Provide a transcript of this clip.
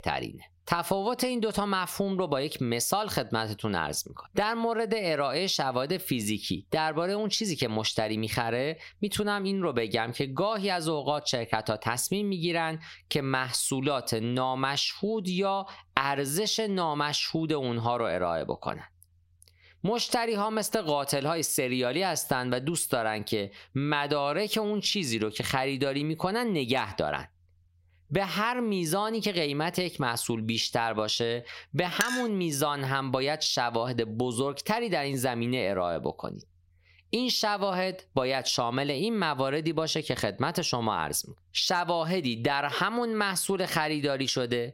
تفاوت این دوتا مفهوم رو با یک مثال خدمتتون عرض میکنم در مورد ارائه شواهد فیزیکی درباره اون چیزی که مشتری میخره میتونم این رو بگم که گاهی از اوقات شرکت ها تصمیم میگیرن که محصولات نامشهود یا ارزش نامشهود اونها رو ارائه بکنن مشتری ها مثل قاتل های سریالی هستند و دوست دارن که مدارک اون چیزی رو که خریداری میکنن نگه دارن به هر میزانی که قیمت یک محصول بیشتر باشه به همون میزان هم باید شواهد بزرگتری در این زمینه ارائه بکنید این شواهد باید شامل این مواردی باشه که خدمت شما عرض می شواهدی در همون محصول خریداری شده